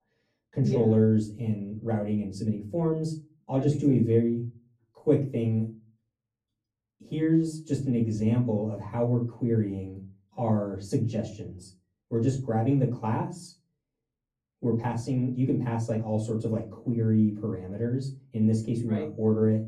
controllers yeah. and routing and submitting forms. I'll that just do sense. a very quick thing. Here's just an example of how we're querying our suggestions. We're just grabbing the class. We're passing you can pass like all sorts of like query parameters. In this case we right. want to order it